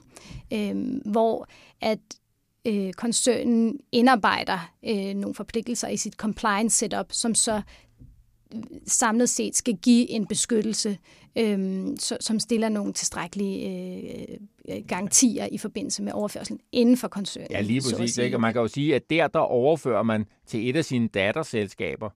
øh, hvor at, øh, koncernen indarbejder øh, nogle forpligtelser i sit compliance setup, som så samlet set skal give en beskyttelse. Øhm, så, som stiller nogle tilstrækkelige øh, garantier i forbindelse med overførselen inden for koncernen. Ja, lige præcis. Det, og man kan jo sige, at der, der overfører man til et af sine datterselskaber,